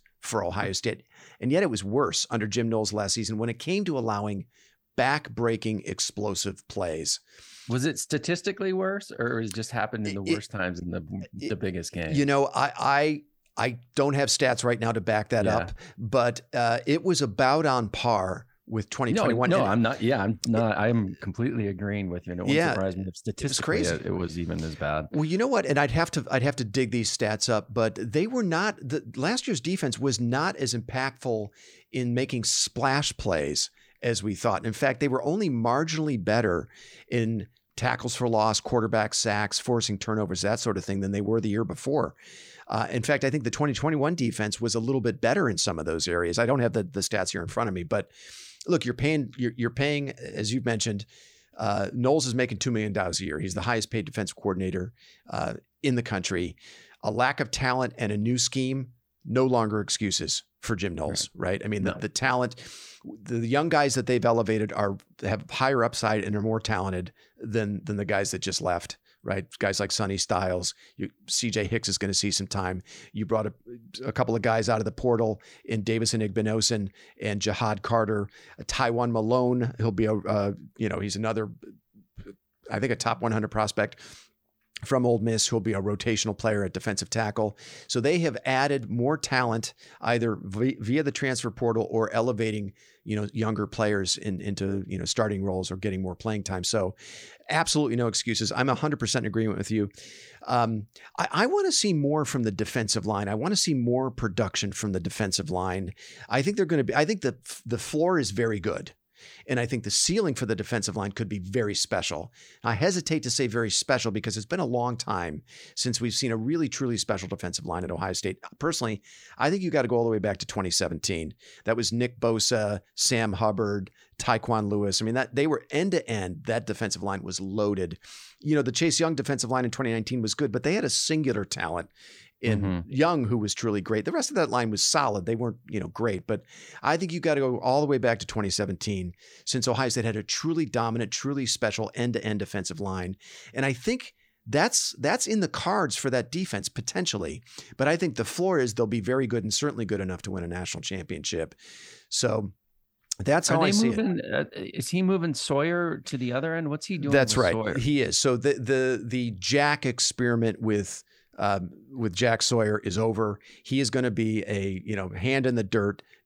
for Ohio State, and yet it was worse under Jim Knowles last season when it came to allowing back-breaking explosive plays. Was it statistically worse, or it was just happened in the it, worst times in the, it, the biggest game? You know, I I I don't have stats right now to back that yeah. up, but uh, it was about on par. With 2021, no, no I'm not. Yeah, I'm it, not. I am completely agreeing with you. No one's yeah, surprising. It wouldn't surprise me statistics crazy. It was even as bad. Well, you know what? And I'd have to, I'd have to dig these stats up, but they were not. The last year's defense was not as impactful in making splash plays as we thought. In fact, they were only marginally better in tackles for loss, quarterback sacks, forcing turnovers, that sort of thing, than they were the year before. Uh, in fact, I think the 2021 defense was a little bit better in some of those areas. I don't have the the stats here in front of me, but Look, you're paying, you're paying, as you've mentioned, uh, Knowles is making two million dollars a year. He's the highest paid defense coordinator uh, in the country. A lack of talent and a new scheme no longer excuses for Jim Knowles, right? right? I mean no. the, the talent the, the young guys that they've elevated are have higher upside and are more talented than, than the guys that just left. Right, guys like Sonny Styles, you, C.J. Hicks is going to see some time. You brought a, a couple of guys out of the portal in Davison, Igbonosen, and Jihad Carter, Taiwan Malone. He'll be a uh, you know he's another I think a top one hundred prospect from old miss who'll be a rotational player at defensive tackle so they have added more talent either v- via the transfer portal or elevating you know younger players in, into you know starting roles or getting more playing time so absolutely no excuses i'm 100% in agreement with you um, i, I want to see more from the defensive line i want to see more production from the defensive line i think they're going to be i think the the floor is very good and i think the ceiling for the defensive line could be very special i hesitate to say very special because it's been a long time since we've seen a really truly special defensive line at ohio state personally i think you got to go all the way back to 2017 that was nick bosa sam hubbard taikuan lewis i mean that they were end to end that defensive line was loaded you know the chase young defensive line in 2019 was good but they had a singular talent in mm-hmm. Young, who was truly great. The rest of that line was solid. They weren't, you know, great. But I think you've got to go all the way back to 2017 since Ohio State had a truly dominant, truly special end-to-end defensive line. And I think that's that's in the cards for that defense, potentially. But I think the floor is they'll be very good and certainly good enough to win a national championship. So that's Are how I see moving, it. Uh, is he moving Sawyer to the other end? What's he doing? That's with right. Sawyer? He is. So the the the Jack experiment with um, with Jack Sawyer is over. He is going to be a you know hand in the dirt